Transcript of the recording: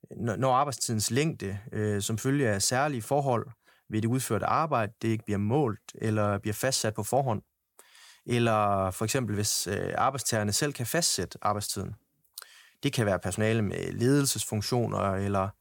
når arbejdstidens længde øh, som følge af særlige forhold ved det udførte arbejde, det ikke bliver målt eller bliver fastsat på forhånd. Eller for eksempel, hvis arbejdstagerne selv kan fastsætte arbejdstiden. Det kan være personale med ledelsesfunktioner eller